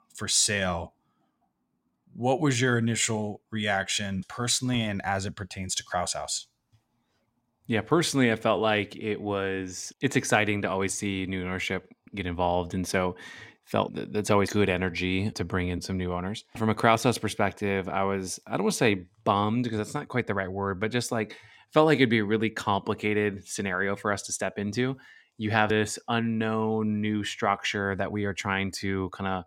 for sale, what was your initial reaction personally and as it pertains to Kraus House? Yeah, personally, I felt like it was it's exciting to always see new ownership get involved. And so Felt that that's always good energy to bring in some new owners from a crowdsource perspective. I was I don't want to say bummed because that's not quite the right word, but just like felt like it'd be a really complicated scenario for us to step into. You have this unknown new structure that we are trying to kind of